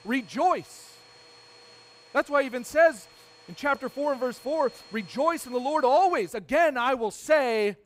Rejoice. That's why he even says in chapter 4 and verse 4 Rejoice in the Lord always. Again, I will say,